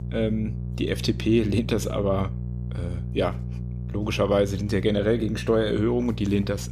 die FDP lehnt das aber äh, ja logischerweise, sind ja generell gegen Steuererhöhungen und die lehnt das